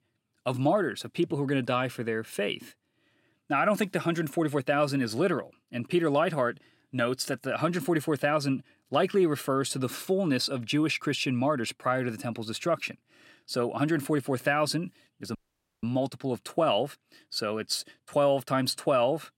of martyrs, of people who are going to die for their faith. Now, I don't think the 144,000 is literal. And Peter Lighthart notes that the 144,000 likely refers to the fullness of Jewish Christian martyrs prior to the temple's destruction. So 144,000 is a multiple of 12. So it's 12 times 12